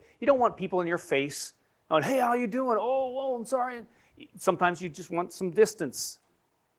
You don't want people in your face on, hey, how are you doing? Oh, oh, I'm sorry. Sometimes you just want some distance.